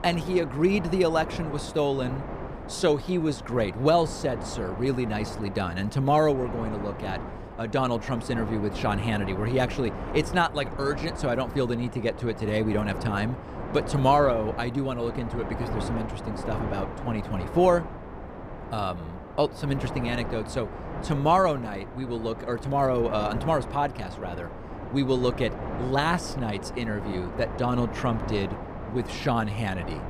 and he agreed the election was stolen. So he was great. Well said, sir. Really nicely done. And tomorrow we're going to look at uh, Donald Trump's interview with Sean Hannity, where he actually, it's not like urgent, so I don't feel the need to get to it today. We don't have time. But tomorrow I do want to look into it because there's some interesting stuff about 2024, um, oh, some interesting anecdotes. So tomorrow night we will look, or tomorrow, uh, on tomorrow's podcast, rather, we will look at last night's interview that Donald Trump did with Sean Hannity.